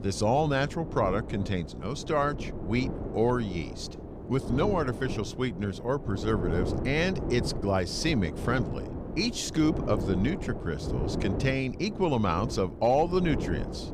This all natural product contains no starch, wheat, or yeast, with no artificial sweeteners or preservatives, and it's glycemic friendly. Each scoop of the Nutri Crystals contains equal amounts of all the nutrients.